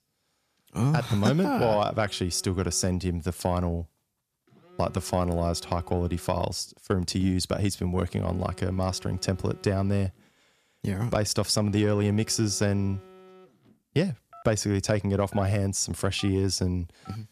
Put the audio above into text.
oh. at the moment. Well, I've actually still got to send him the final, like the finalized high quality files for him to use. But he's been working on like a mastering template down there, yeah, based off some of the earlier mixes and yeah, basically taking it off my hands, some fresh ears and